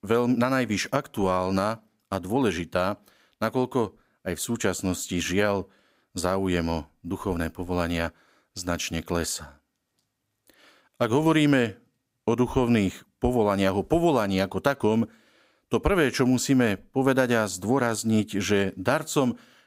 veľmi na najvyš aktuálna a dôležitá, nakoľko aj v súčasnosti žiaľ záujem o duchovné povolania značne klesá. Ak hovoríme o duchovných povolaniach, o povolaní ako takom, to prvé, čo musíme povedať a zdôrazniť, že darcom